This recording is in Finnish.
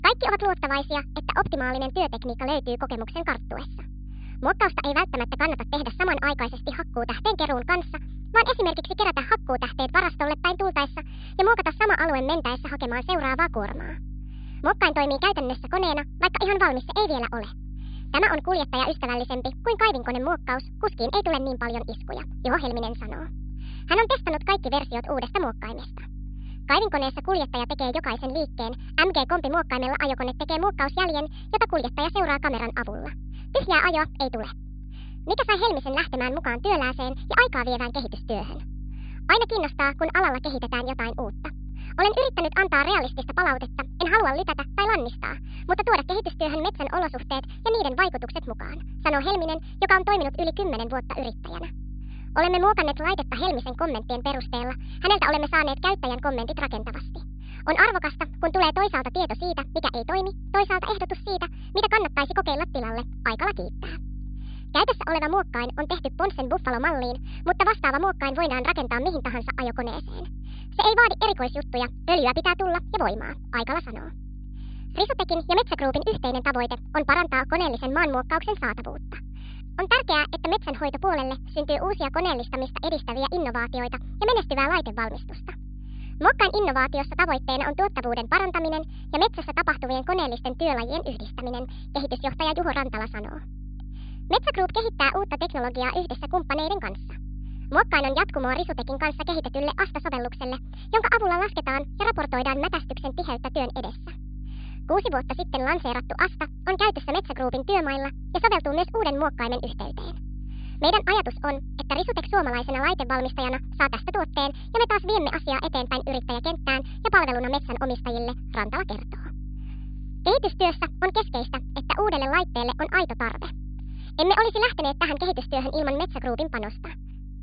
Kaikki ovat luottavaisia, että optimaalinen työtekniikka löytyy kokemuksen karttuessa. Muokkausta ei välttämättä kannata tehdä samanaikaisesti hakkuutähteen keruun kanssa, vaan esimerkiksi kerätä hakkuutähteet varastolle päin tultaessa ja muokata sama alue mentäessä hakemaan seuraavaa kuormaa. Muokkain toimii käytännössä koneena, vaikka ihan valmis se ei vielä ole. Tämä on kuljettaja ystävällisempi kuin kaivinkonen muokkaus, kuskiin ei tule niin paljon iskuja, Johelminen sanoo. Hän on testannut kaikki versiot uudesta muokkaimesta. Kaivinkoneessa kuljettaja tekee jokaisen liikkeen, MG-kompi muokkaimella ajokone tekee muokkausjäljen, jota kuljettaja seuraa kameran avulla. Tyhjää ajoa ei tule. Mikä sai Helmisen lähtemään mukaan työlääseen ja aikaa vievään kehitystyöhön? Aina kiinnostaa, kun alalla kehitetään jotain uutta. Olen yrittänyt antaa realistista palautetta, en halua lytätä tai lannistaa, mutta tuoda kehitystyöhön metsän olosuhteet ja niiden vaikutukset mukaan, sanoo Helminen, joka on toiminut yli kymmenen vuotta yrittäjänä. Olemme muokanneet laitetta Helmisen kommenttien perusteella. Häneltä olemme saaneet käyttäjän kommentit rakentavasti. On arvokasta, kun tulee toisaalta tieto siitä, mikä ei toimi, toisaalta ehdotus siitä, mitä kannattaisi kokeilla tilalle. Aikala kiittää. Käytössä oleva muokkain on tehty Ponssen Buffalo-malliin, mutta vastaava muokkain voidaan rakentaa mihin tahansa ajokoneeseen. Se ei vaadi erikoisjuttuja, Öljyä pitää tulla ja voimaa, Aikala sanoo. Risutekin ja Metsägruupin yhteinen tavoite on parantaa koneellisen maanmuokkauksen saatavuutta. On tärkeää, että metsänhoitopuolelle syntyy uusia koneellistamista edistäviä innovaatioita ja menestyvää laitevalmistusta. Mokkain innovaatiossa tavoitteena on tuottavuuden parantaminen ja metsässä tapahtuvien koneellisten työlajien yhdistäminen, kehitysjohtaja Juho Rantala sanoo. Metsägroup kehittää uutta teknologiaa yhdessä kumppaneiden kanssa. Muokkain on jatkumoa Risutekin kanssa kehitetylle Asta-sovellukselle, jonka avulla lasketaan ja raportoidaan mätästyksen tiheyttä työn edessä. Kuusi vuotta sitten lanseerattu Asta on käytössä Metsägruupin työmailla ja soveltuu myös uuden muokkaimen yhteyteen. Meidän ajatus on, että Risutek suomalaisena laitevalmistajana saa tästä tuotteen ja me taas viemme asiaa eteenpäin yrittäjäkenttään ja palveluna metsän omistajille Rantala kertoo. Kehitystyössä on keskeistä, että uudelle laitteelle on aito tarve. Emme olisi lähteneet tähän kehitystyöhön ilman Metsägruupin panosta.